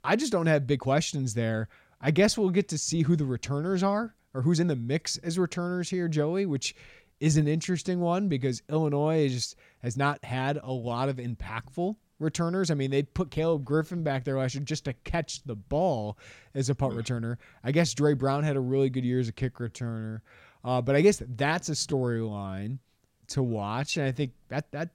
I just don't have big questions there. I guess we'll get to see who the returners are or who's in the mix as returners here, Joey, which. Is an interesting one because Illinois just has not had a lot of impactful returners. I mean, they put Caleb Griffin back there last year just to catch the ball as a punt mm. returner. I guess Dre Brown had a really good year as a kick returner, uh, but I guess that's a storyline to watch. And I think that that